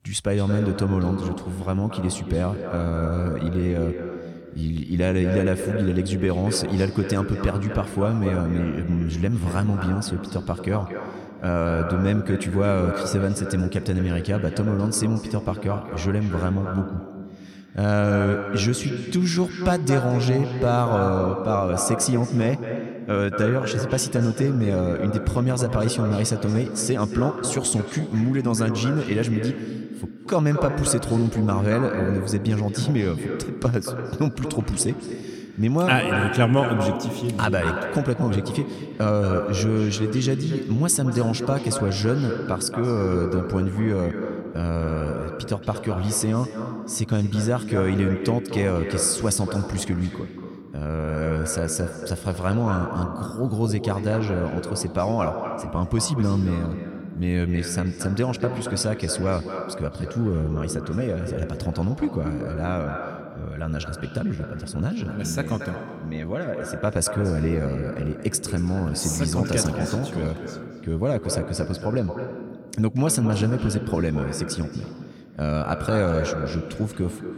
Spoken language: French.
du Spider-Man de Tom Holland. Je trouve vraiment qu'il est super. Euh, il est, euh, il, il a, il a la fougue, il a l'exubérance, il a le côté un peu perdu parfois, mais euh, mais je l'aime vraiment bien ce Peter Parker. Euh, de même que tu vois, Chris Evans c'était mon Captain America, bah Tom Holland c'est mon Peter Parker, je l'aime vraiment beaucoup. Euh, je suis toujours pas dérangé par, euh, par Sexy Hunt, mais euh, d'ailleurs, je sais pas si t'as noté, mais euh, une des premières apparitions de Marissa Tomei, c'est un plan sur son cul moulé dans un jean, et là je me dis, faut quand même pas pousser trop non plus Marvel, vous êtes bien gentil, mais faut peut-être pas non plus trop pousser. Mais moi, ah, elle est clairement objectifiée, donc, ah, bah, elle est complètement objectifiée. Euh, je, je l'ai déjà dit. Moi, ça me dérange pas qu'elle soit jeune parce que euh, d'un point de vue euh, euh, Peter Parker lycéen, c'est quand même bizarre qu'il ait une tante qui est euh, qui ait 60 ans de plus que lui, quoi. Euh, ça, ça, ça ferait vraiment un, un gros gros écartage entre ses parents. Alors, c'est pas impossible, hein, mais euh, mais mais ça me me dérange pas plus que ça qu'elle soit parce qu'après tout, euh, Marissa Tomei, elle a pas 30 ans non plus, quoi. Elle a euh, elle euh, a un âge respectable, je ne vais pas dire son âge. Elle mais, a 50 ans. Mais voilà, c'est pas parce qu'elle est, euh, elle est extrêmement euh, séduisante à 50 ans, ans que si que, que voilà que ça, que ça pose problème. Donc, moi, ça ne m'a jamais posé de problème, euh, Sexy Hunt May. Euh, après, euh, je, je trouve que faut